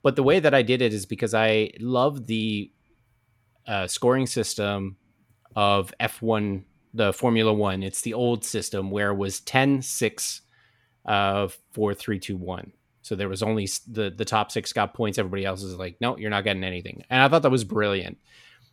but the way that i did it is because i love the uh, scoring system of f1 the formula one it's the old system where it was 10 6 uh, 4 3 2 one. so there was only the, the top six got points everybody else is like no nope, you're not getting anything and i thought that was brilliant